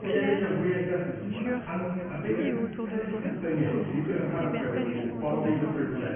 clair sur qui est autour de toi. Qui sont ces personnes qui sont autour de toi